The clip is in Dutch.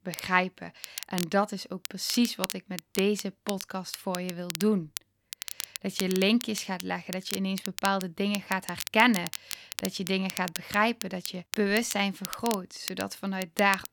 begrijpen. En dat is ook precies wat ik met deze podcast voor je wil doen. Dat je linkjes gaat leggen, dat je ineens bepaalde dingen gaat herkennen, dat je dingen gaat begrijpen, dat je bewustzijn vergroot, zodat vanuit daar